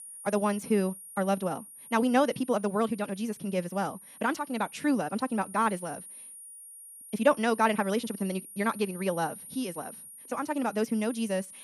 are the ones who are loved well. Now, we know that people of the world who don't know Jesus can give as well. But I'm talking about true love. I'm talking about God is love. If you don't know God and have a relationship with Him, then you, you're not giving real love. He is love. So I'm talking about those who know Jesus